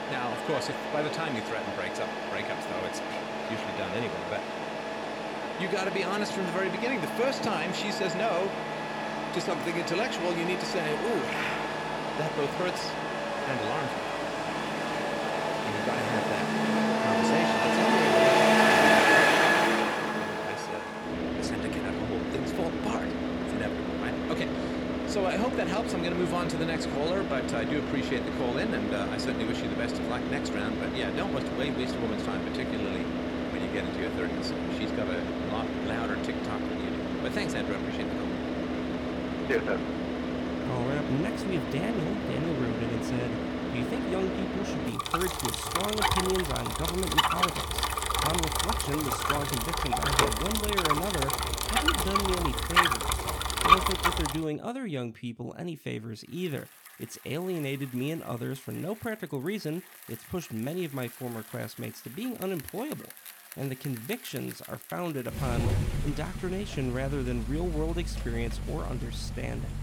now of course if by the time you threaten breaks up breakups though it's, pff, it's usually done anyway but you gotta be honest from the very beginning the first time she says no to something intellectual you need to say oh that both hurts and alarms me and you've got to have that conversation. that's the only way relationships can be maintained, right? otherwise, uh, the center cannot hold. things fall apart. it's inevitable, right? okay. so i hope that helps. i'm going to move on to the next caller, but i do appreciate the call-in, and uh, i certainly wish you the best of luck next round. but yeah, don't waste, waste a woman's time, particularly when you get into your 30s. Uh, she's got a lot louder tick-tock than you do. but thanks, andrew. i appreciate the call. Sure, sir. All right, up next we have Daniel. Daniel wrote in and said, Do you think young people should be encouraged to have strong opinions on government and politics? Upon reflection, the strong convictions I had one way or another haven't done me any favors. I don't think that they're doing other young people any favors either. It's alienated me and others for no practical reason. It's pushed many of my former classmates to being unemployable. And the convictions are founded upon indoctrination rather than real world experience or understanding.